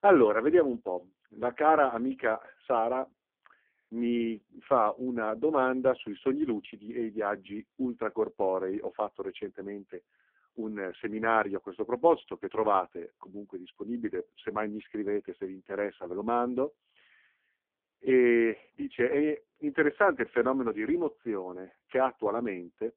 Allora, vediamo un po'. La cara amica Sara mi fa una domanda sui sogni lucidi e i viaggi ultracorporei. Ho fatto recentemente un seminario a questo proposito che trovate comunque disponibile. Se mai mi scrivete, se vi interessa, ve lo mando. E dice, è interessante il fenomeno di rimozione che attua la mente